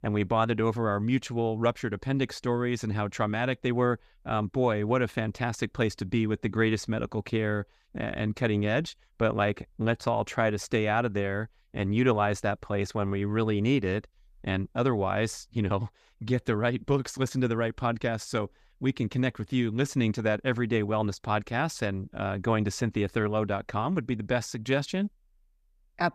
and we bonded over our mutual ruptured appendix stories and how traumatic they were um, boy what a fantastic place to be with the greatest medical care and cutting edge but like let's all try to stay out of there and utilize that place when we really need it and otherwise you know get the right books listen to the right podcasts so we can connect with you listening to that everyday wellness podcast and uh, going to CynthiaTherlow.com would be the best suggestion